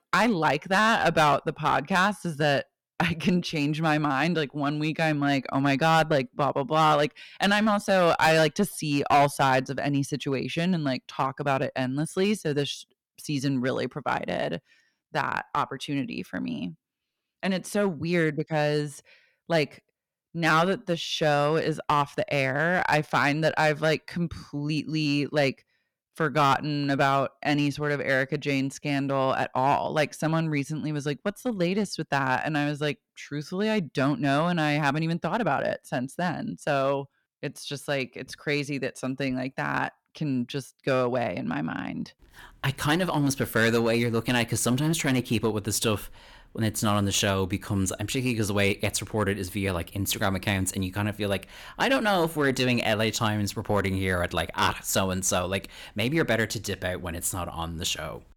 I like that about the podcast is that I can change my mind like one week I'm like oh my god like blah blah blah like and I'm also I like to see all sides of any situation and like talk about it endlessly so this season really provided that opportunity for me. And it's so weird because like now that the show is off the air I find that I've like completely like forgotten about any sort of Erica Jane scandal at all. Like someone recently was like, "What's the latest with that?" and I was like, "Truthfully, I don't know and I haven't even thought about it since then." So, it's just like it's crazy that something like that can just go away in my mind. I kind of almost prefer the way you're looking at cuz sometimes trying to keep up with the stuff when it's not on the show becomes i'm shaky because the way it gets reported is via like instagram accounts and you kind of feel like i don't know if we're doing la times reporting here at like ah so and so like maybe you're better to dip out when it's not on the show